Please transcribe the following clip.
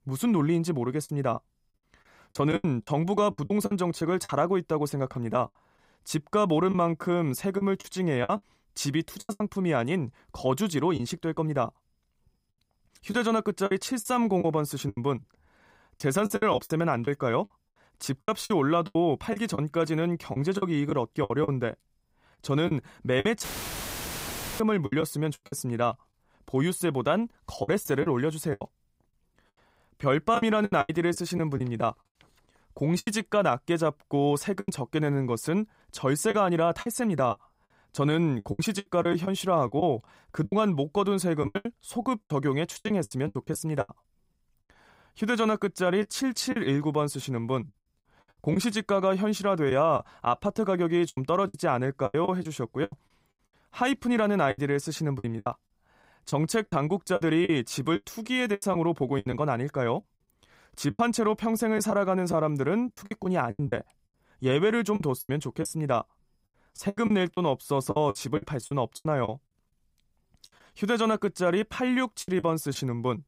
무슨 논리인지 모르겠습니다. 저는 정부가 부동산 정책을 잘하고 있다고 생각합니다. 집값 오른 만큼 세금을 추징해야 집이 투자 상품이 아닌 거주지로 인식될 겁니다. 휴대전화 끝자리 7305번 쓰시는 분 재산세를 없애면 안 될까요? 집값이 올라도 팔기 전까지는 경제적 이익을 얻기 어려운데 저는 매매 차익에 세금을 물렸으면 좋겠습니다. 보유세보단 거래세를 올려주세요. 별밤이라는 아이디를 쓰시는 분입니다. 공시지가 낮게 잡고 세금 적게 내는 것은 절세가 아니라 탈세입니다. 저는 공시지가를 현실화하고 그동안 못 거둔 세금을 소급 적용에 추징했으면 좋겠습니다. 휴대전화 끝자리 7719번 쓰시는 분, 공시지가가 현실화돼야 아파트 가격이 좀 떨어지지 않을까요? 해주셨고요. 하이픈이라는 아이디를 쓰시는 분입니다. 정책 당국자들이 집을 투기의 대상으로 보고 있는 건 아닐까요? 집한 채로 평생을 살아가는 사람들은 투기꾼이 아닌데 예외를 좀 뒀으면 좋겠습니다. 세금 낼돈 없어서 집을 팔순 없잖아요. 휴대전화 끝자리 8672번 쓰시는 분